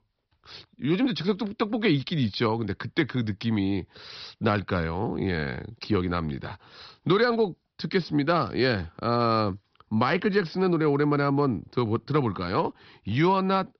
요즘도 즉석 떡볶이 가 있긴 있죠 근데 그때 그 느낌이 날까요 예 기억이 납니다 노래 한곡 듣겠습니다. 예. 아, 어, 마이클 잭슨의 노래 오랜만에 한번 더 들어 볼까요? You r e Not